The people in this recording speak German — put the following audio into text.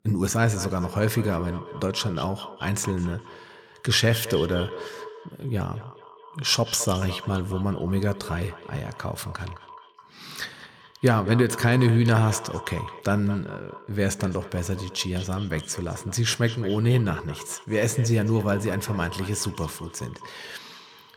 in den USA ist es sogar noch häufiger, aber in Deutschland auch einzelne Geschäfte oder ja, Shops, sage ich mal, wo man Omega-3-Eier kaufen kann. Ja, wenn du jetzt keine Hühner hast, okay, dann äh, wäre es dann doch besser, die Chiasamen wegzulassen. Sie schmecken ohnehin nach nichts. Wir essen sie ja nur, weil sie ein vermeintliches Superfood sind.